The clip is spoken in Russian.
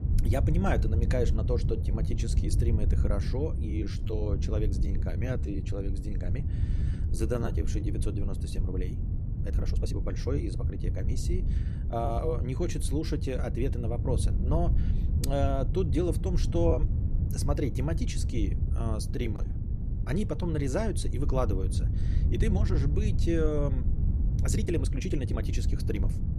Я понимаю, ты намекаешь на то, что тематические стримы – это хорошо, и что человек с деньгами, а ты человек с деньгами, задонативший 997 рублей. Это хорошо, спасибо большое, и за покрытие комиссии. Не хочет слушать ответы на вопросы. Но тут дело в том, что Смотри, тематические э, стримы, они потом нарезаются и выкладываются, и ты можешь быть э, зрителем исключительно тематических стримов.